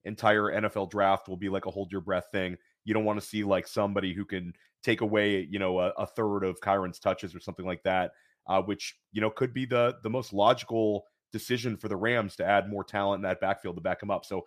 entire NFL draft will be like a hold your breath thing. You don't want to see like somebody who can take away you know a, a third of Kyron's touches or something like that, uh, which you know could be the the most logical. Decision for the Rams to add more talent in that backfield to back him up. So,